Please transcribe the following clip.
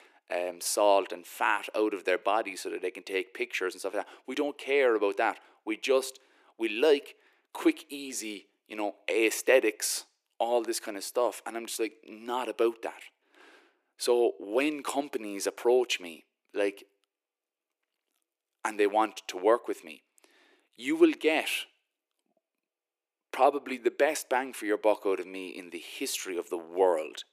um, salt and fat out of their bodies so that they can take pictures and stuff like that we don't care about that we just we like quick easy you know aesthetics all this kind of stuff and i'm just like not about that so when companies approach me like and they want to work with me, you will get probably the best bang for your buck out of me in the history of the world